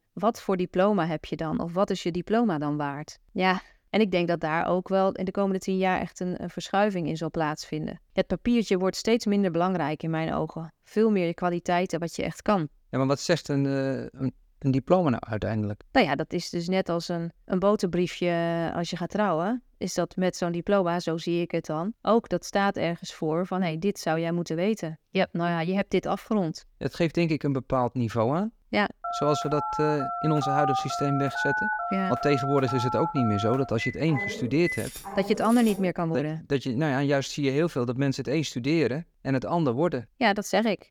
Wat voor diploma heb je dan? Of wat is je diploma dan waard? Ja, en ik denk dat daar ook wel in de komende tien jaar echt een, een verschuiving in zal plaatsvinden. Het papiertje wordt steeds minder belangrijk in mijn ogen. Veel meer kwaliteiten wat je echt kan. Ja, maar wat zegt een... Uh, een... Een diploma, nou uiteindelijk. Nou ja, dat is dus net als een, een boterbriefje als je gaat trouwen. Is dat met zo'n diploma, zo zie ik het dan. Ook dat staat ergens voor van: hé, hey, dit zou jij moeten weten. Ja, nou ja, je hebt dit afgerond. Het geeft, denk ik, een bepaald niveau aan. Ja. Zoals we dat uh, in ons huidig systeem wegzetten. Ja. Want tegenwoordig is het ook niet meer zo dat als je het één gestudeerd hebt. dat je het ander niet meer kan worden. Dat, dat je, nou ja, juist zie je heel veel dat mensen het één studeren en het ander worden. Ja, dat zeg ik.